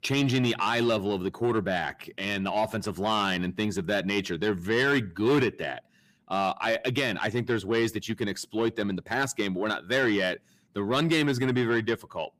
changing the eye level of the quarterback and the offensive line and things of that nature. They're very good at that. Uh, I, again, I think there's ways that you can exploit them in the pass game, but we're not there yet. The run game is going to be very difficult